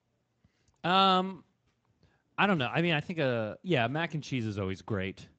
i don't know i mean i think uh yeah mac and cheese is always great